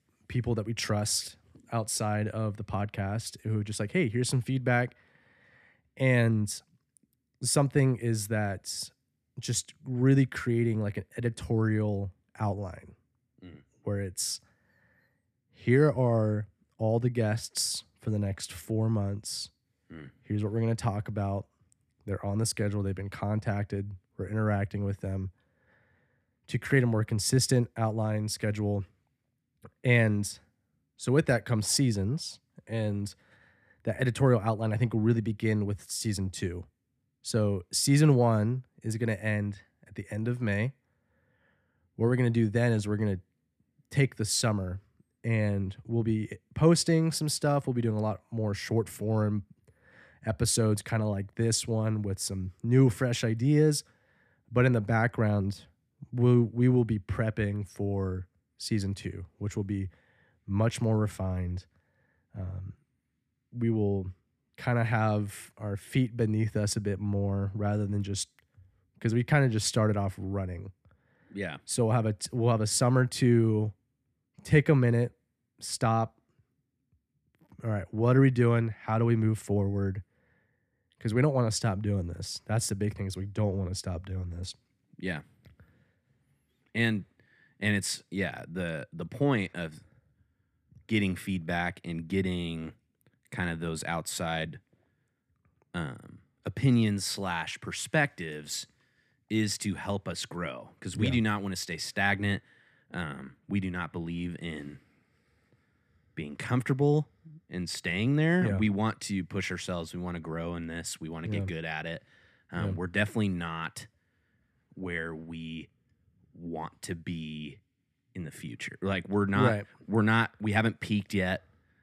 people that we trust outside of the podcast who are just like, hey, here's some feedback. And something is that just really creating like an editorial outline mm. where it's here are all the guests for the next four months. Mm. Here's what we're going to talk about. They're on the schedule. They've been contacted. We're interacting with them to create a more consistent outline schedule. And so, with that comes seasons. And that editorial outline, I think, will really begin with season two. So, season one is going to end at the end of May. What we're going to do then is we're going to take the summer and we'll be posting some stuff. We'll be doing a lot more short form. Episodes kind of like this one with some new, fresh ideas, but in the background, we we'll, we will be prepping for season two, which will be much more refined. Um, we will kind of have our feet beneath us a bit more, rather than just because we kind of just started off running. Yeah. So we'll have a we'll have a summer to take a minute, stop. All right, what are we doing? How do we move forward? Cause we don't want to stop doing this that's the big thing is we don't want to stop doing this yeah and and it's yeah the the point of getting feedback and getting kind of those outside um opinions slash perspectives is to help us grow because we yeah. do not want to stay stagnant um, we do not believe in being comfortable and staying there. Yeah. We want to push ourselves. We want to grow in this. We want to get yeah. good at it. Um, yeah. We're definitely not where we want to be in the future. Like we're not, right. we're not, we haven't peaked yet.